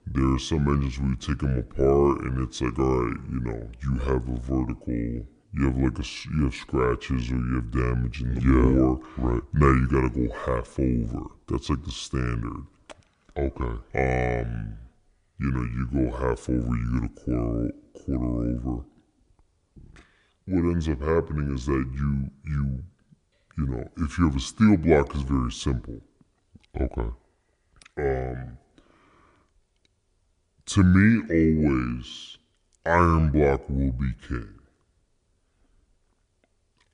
There are some engines where you take them apart and it's like, all right, you know, you have a vertical, you have like a, you have scratches or you have damage in the yeah, bore. Right. Now you got to go half over. That's like the standard. Okay. Um. You know, you go half over, you get a quarter, quarter over. What ends up happening is that you, you, you know, if you have a steel block, it's very simple. Okay. Um, to me always iron block will be king.